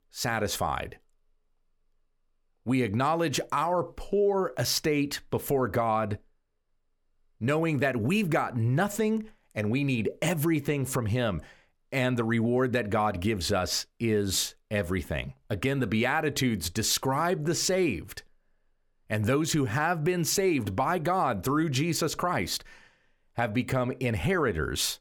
satisfied. We acknowledge our poor estate before God, knowing that we've got nothing and we need everything from him. And the reward that God gives us is everything. Again, the Beatitudes describe the saved, and those who have been saved by God through Jesus Christ have become inheritors